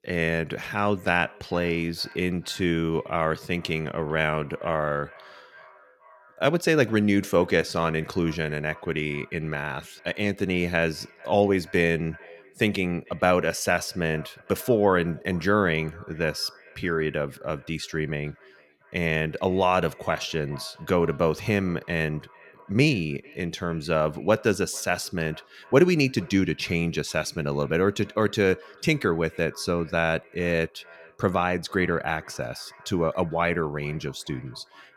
and how that plays into our thinking around our. I would say, like, renewed focus on inclusion and equity in math. Anthony has always been thinking about assessment before and, and during this period of, of de streaming. And a lot of questions go to both him and me in terms of what does assessment, what do we need to do to change assessment a little bit or to or to tinker with it so that it provides greater access to a, a wider range of students?